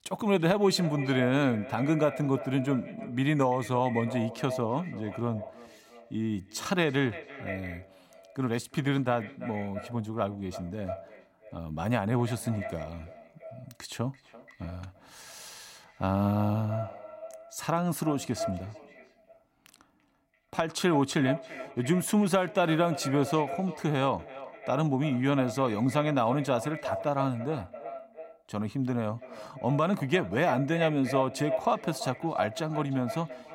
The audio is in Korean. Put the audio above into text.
조금이라도 해보신 분들은 당근 같은 것들은 좀 미리 넣어서 먼저 익혀서 이제 그런 이 차례를 에, 그런 레시피들은 다뭐 기본적으로 알고 계신데 어, 많이 안 해보셨으니까 그쵸 어~ 아~ 사랑스러우시겠습니다. 8757님. 요즘 20살 딸이랑 집에서 홈트 해요. 딸은 몸이 유연해서 영상에 나오는 자세를 다 따라하는데 저는 힘드네요. 엄마는 그게 왜안 되냐면서 제 코앞에서 자꾸 알짱거리면서